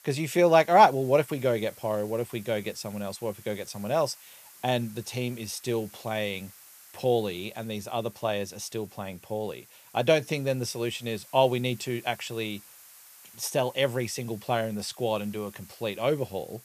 you feel like, all right, well, what if we go get Poro? What if we go get someone else? What if we go get someone else? And the team is still playing poorly and these other players are still playing poorly i don't think then the solution is oh we need to actually sell every single player in the squad and do a complete overhaul